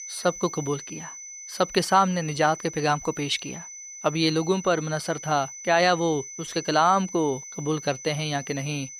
سب کو قبول کیا سب کے سامنے نجات کے پیغام کو پیش کیا اب یہ لوگوں پر منحصر تھا کہ آیا وہ اس کے کلام کو قبول کرتے ہیں یا کہ نہیں